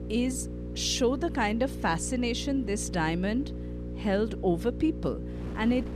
is show the kind of fascination this diamond held over people. And it